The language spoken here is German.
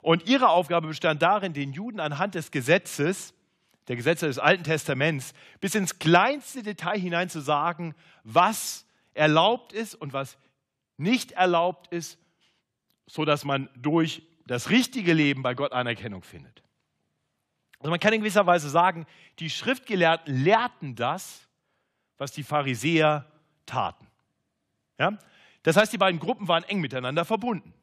und ihre Aufgabe bestand darin, den Juden anhand des Gesetzes, der Gesetze des Alten Testaments, bis ins kleinste Detail hinein zu sagen, was erlaubt ist und was nicht erlaubt ist, sodass man durch das richtige Leben bei Gott Anerkennung findet. Also man kann in gewisser Weise sagen, die Schriftgelehrten lehrten das, was die Pharisäer taten. Ja? Das heißt, die beiden Gruppen waren eng miteinander verbunden.